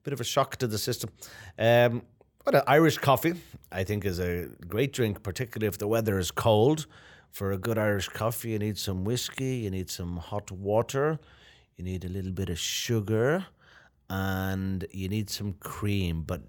Bit of a shock to the system. What um, an Irish coffee I think is a great drink, particularly if the weather is cold. For a good Irish coffee, you need some whiskey, you need some hot water, you need a little bit of sugar, and you need some cream. But